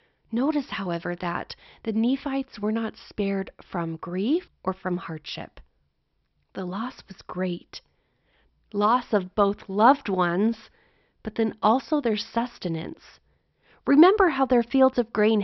Notice however that the Nephites were not spared from grief or from hardship. The loss was great. Loss of both loved ones, but then also their sustenance. Remember how their fields of grain